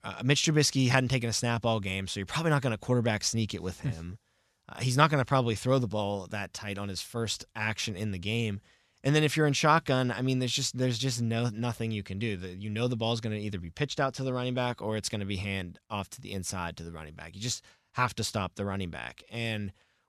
Uh, Mitch Trubisky hadn't taken a snap all game, so you're probably not going to quarterback sneak it with him. Uh, he's not going to probably throw the ball that tight on his first action in the game, and then if you're in shotgun, I mean, there's just there's just no nothing you can do. The, you know, the ball's going to either be pitched out to the running back or it's going to be hand off to the inside to the running back. You just have to stop the running back, and